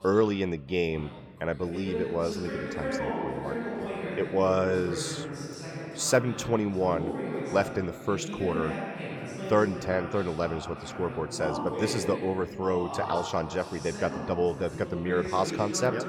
early in the game. And I believe it was. Let me get the timestamp for you, Mark. It was 7:21 left in the first quarter. Third and ten. Third and eleven is what the scoreboard says. But this is the overthrow to Alshon Jeffrey. They've got the double. They've got the mirrored Haas concept.